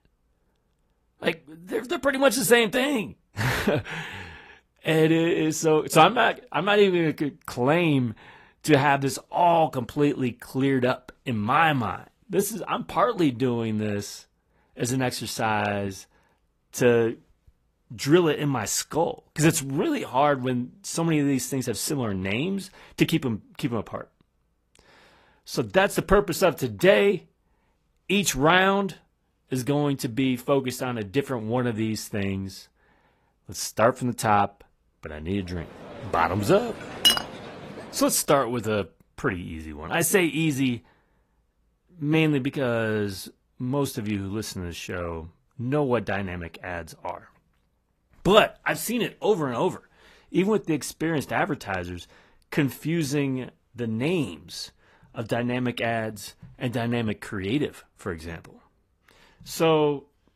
Like they're, they're pretty much the same thing. And it is so, so I'm not, I'm not even gonna claim to have this all completely cleared up in my mind. This is, I'm partly doing this as an exercise to drill it in my skull, because it's really hard when so many of these things have similar names to keep them keep them apart. So that's the purpose of today. Each round is going to be focused on a different one of these things. Let's start from the top. But I need a drink. Bottoms up. So let's start with a pretty easy one. I say easy mainly because most of you who listen to this show know what dynamic ads are. But I've seen it over and over, even with the experienced advertisers confusing the names of dynamic ads and dynamic creative, for example. So